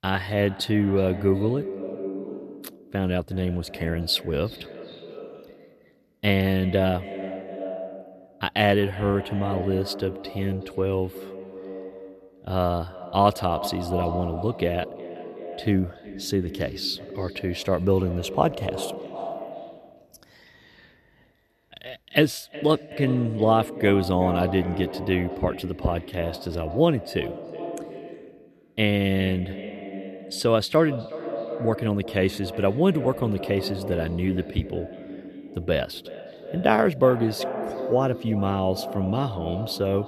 i had to uh, google it found out the name was karen swift and uh i added her to my list of 10 12 uh autopsies that i want to look at to see the case or to start building this podcast as luck and life goes on i didn't get to do parts of the podcast as i wanted to and so i started working on the cases but i wanted to work on the cases that i knew the people the best and dyersburg is quite a few miles from my home so